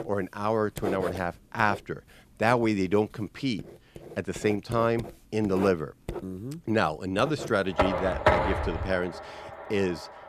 or an hour to an hour and a half after. That way, they don't compete at the same time in the liver. Mm-hmm. Now, another strategy that I give to the parents is